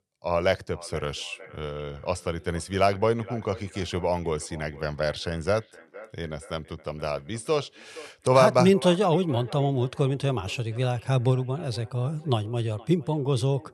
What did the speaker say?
a legtöbbszörös asztalitenis asztali világbajnokunk, aki később angol színekben versenyzett. Én ezt nem tudtam, de hát biztos. Továbbá... Hát, mint hogy, ahogy mondtam a múltkor, mint hogy a második világháborúban ezek a nagy magyar pingpongozók,